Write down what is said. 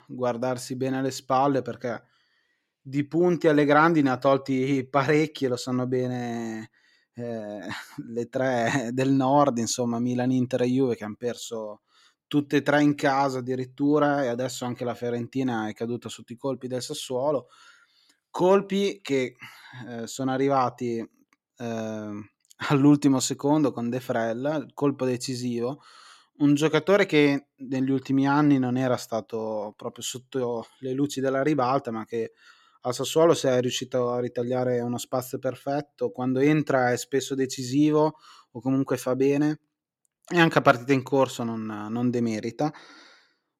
guardarsi bene alle spalle, perché di punti alle grandi ne ha tolti parecchi, lo sanno bene. Eh, le tre del nord, insomma, Milan-Inter e Juve, che hanno perso tutte e tre in casa addirittura, e adesso anche la Fiorentina è caduta sotto i colpi del Sassuolo. Colpi che eh, sono arrivati eh, all'ultimo secondo, con De Frella, colpo decisivo. Un giocatore che negli ultimi anni non era stato proprio sotto le luci della ribalta, ma che. Al Sassuolo, se è riuscito a ritagliare uno spazio perfetto, quando entra è spesso decisivo o comunque fa bene, e anche a partita in corso non, non demerita.